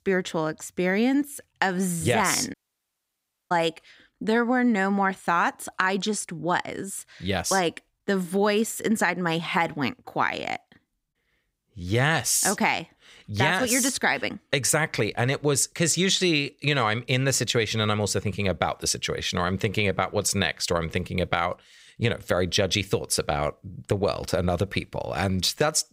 experience of zen, like there were no more thoughts, I just was. Yes. Like the voice inside my head went quiet. Yes. Okay. That's yes. what you're describing. Exactly. And it was cuz usually, you know, I'm in the situation and I'm also thinking about the situation or I'm thinking about what's next or I'm thinking about you know very judgy thoughts about the world and other people and that's